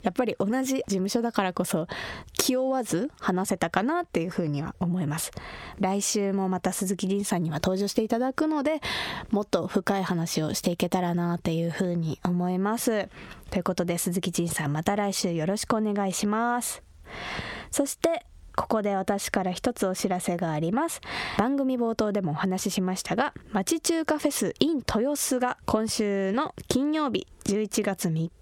ぱり同じ事務所だからこそ気負わず話せたかなっていうふうには思います来週もまた鈴木仁さんには登場していただくのでもっと深い話をしていけたらなっていうふうに思いますということで鈴木仁さんまた来週よろしくお願いしますそしてここで私から一つお知らせがあります番組冒頭でもお話ししましたが町中華フェス in 豊洲が今週の金曜日11月3日